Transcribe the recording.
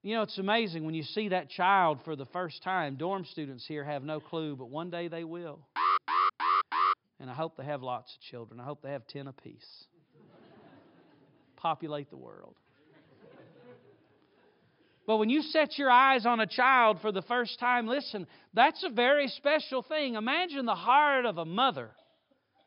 You know, it's amazing when you see that child for the first time. Dorm students here have no clue, but one day they will. And I hope they have lots of children. I hope they have 10 apiece. Populate the world. But when you set your eyes on a child for the first time, listen, that's a very special thing. Imagine the heart of a mother